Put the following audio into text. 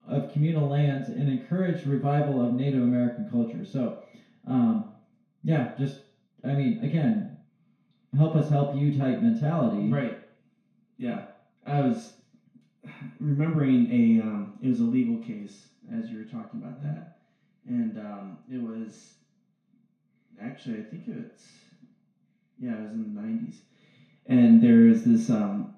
of communal lands and encouraged revival of native american culture so um, yeah just i mean again help us help you type mentality right yeah i was remembering a um, it was a legal case as you were talking about mm-hmm. that and um, it was Actually, I think it's yeah, it was in the 90s and there's this um